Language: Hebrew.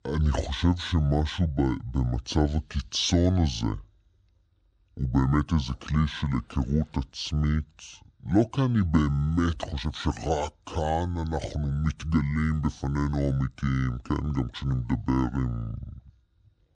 אני חושב שמשהו במצב הקיצון הזה הוא באמת איזה כלי של היכרות עצמית, לא כי אני באמת חושב שרק כאן אנחנו מתגלים בפנינו אמיתיים, כן? גם כשאני מדבר עם...